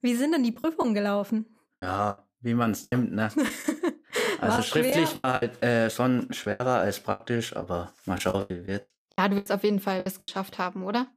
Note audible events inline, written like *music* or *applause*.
Wie sind denn die Prüfungen gelaufen? Ja, wie man es nimmt, ne? *laughs* War also schwer. schriftlich war halt äh, schon schwerer als praktisch, aber mal schauen wie wird. Ja, du wirst auf jeden Fall bis geschafft haben, oder?